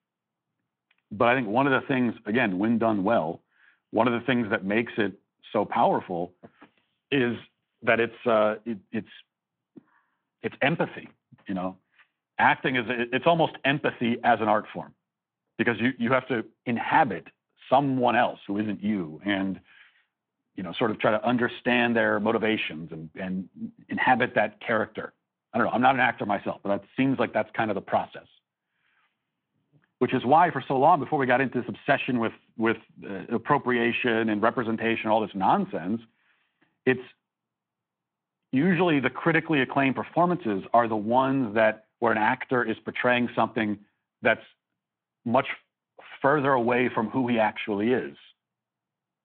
But I think one of the things, again, when done well, one of the things that makes it. So powerful is that it's uh, it, it's it's empathy, you know. Acting is it's almost empathy as an art form, because you, you have to inhabit someone else who isn't you, and you know sort of try to understand their motivations and, and inhabit that character. I don't know. I'm not an actor myself, but that seems like that's kind of the process. Which is why for so long, before we got into this obsession with, with uh, appropriation and representation, all this nonsense, it's usually the critically acclaimed performances are the ones that where an actor is portraying something that's much f- further away from who he actually is.